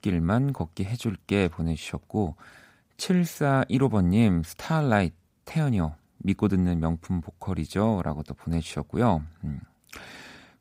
걷게 해 줄게 보내 주셨고 7415번 님 스타라이트 태연이요. 믿고 듣는 명품 보컬이죠라고 또 보내 주셨고요. 음.